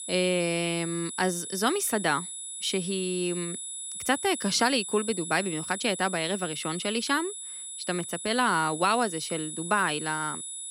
אז זו מסעדה שהיא קצת קשה לעיכול בדובאי, במיוחד שהיא הייתה בערב הראשון שלי שם. שאתה מצפה לוואו הזה של דובאי, ל... לה...